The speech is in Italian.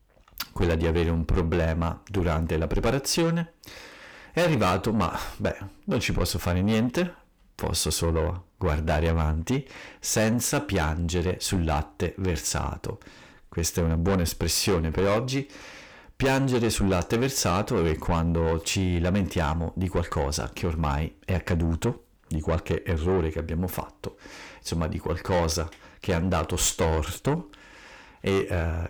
Quella di avere un problema durante la preparazione è arrivato ma beh, non ci posso fare niente, posso solo guardare avanti senza piangere sul latte versato. Questa è una buona espressione per oggi. Piangere sul latte versato è quando ci lamentiamo di qualcosa che ormai è accaduto, di qualche errore che abbiamo fatto, insomma, di qualcosa che è andato storto e uh,